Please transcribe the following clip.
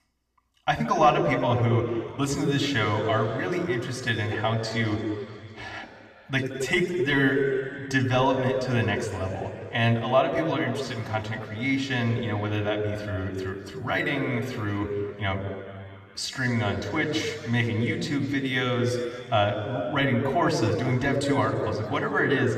i think a lot of people who listen to this show are really interested in how to like take their Development to the next level, and a lot of people are interested in content creation. You know, whether that be through through through writing, through you know, streaming on Twitch, making YouTube videos, uh, writing courses, doing Dev Two articles, like whatever it is.